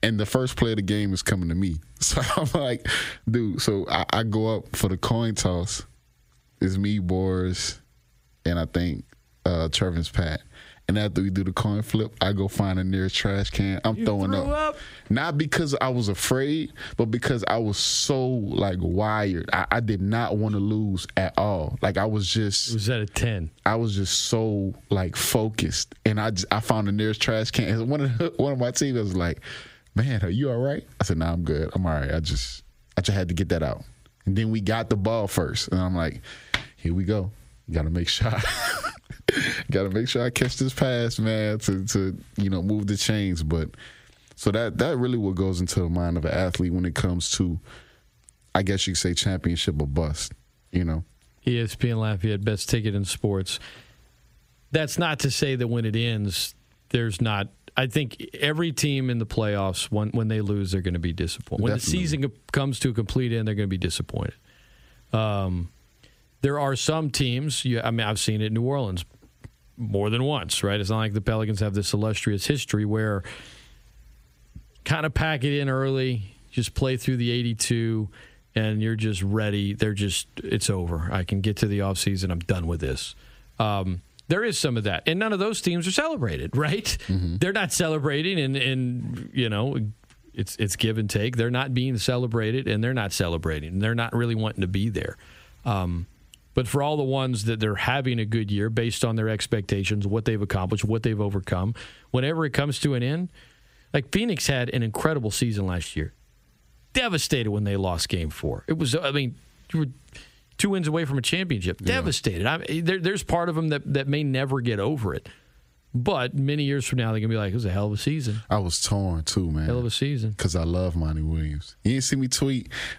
And the first play of the game is coming to me, so I'm like, "Dude!" So I, I go up for the coin toss. It's me, Boris, and I think, uh, Trevin's Pat. And after we do the coin flip I go find the nearest trash can I'm you throwing threw up. up not because I was afraid but because I was so like wired I, I did not want to lose at all like I was just it was at a 10 I was just so like focused and I just, I found the nearest trash can and one of the, one of my team was like man are you all right I said "No, nah, I'm good I'm all right I just I just had to get that out and then we got the ball first and I'm like here we go you gotta make shot. Sure. Gotta make sure I catch this pass, man, to to, you know, move the chains. But so that that really what goes into the mind of an athlete when it comes to I guess you could say championship or bust, you know. ESP and Lafayette, best ticket in sports. That's not to say that when it ends, there's not I think every team in the playoffs, when when they lose, they're gonna be disappointed. When Definitely. the season co- comes to a complete end, they're gonna be disappointed. Um there are some teams, yeah, I mean I've seen it in New Orleans more than once right it's not like the pelicans have this illustrious history where kind of pack it in early just play through the 82 and you're just ready they're just it's over i can get to the offseason. i'm done with this um there is some of that and none of those teams are celebrated right mm-hmm. they're not celebrating and and you know it's it's give and take they're not being celebrated and they're not celebrating they're not really wanting to be there um but for all the ones that they're having a good year, based on their expectations, what they've accomplished, what they've overcome, whenever it comes to an end, like Phoenix had an incredible season last year, devastated when they lost Game Four. It was—I mean you were two wins away from a championship. Devastated. Yeah. I mean, there, there's part of them that that may never get over it, but many years from now they're gonna be like, "It was a hell of a season." I was torn too, man. Hell of a season because I love Monty Williams. You didn't see me tweet